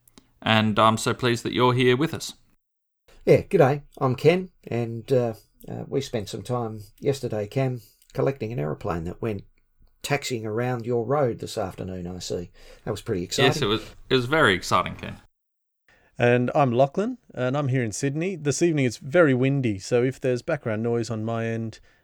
and I'm so pleased that you're here with us. Yeah, good day. I'm Ken, and uh, uh, we spent some time yesterday, Cam, collecting an aeroplane that went taxiing around your road this afternoon. I see. That was pretty exciting. Yes, it was. It was very exciting, Ken. And I'm Lachlan, and I'm here in Sydney this evening. It's very windy, so if there's background noise on my end,